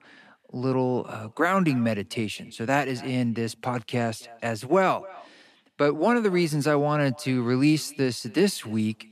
little uh, grounding meditation. So that is in this podcast as well. But one of the reasons I wanted to release this this week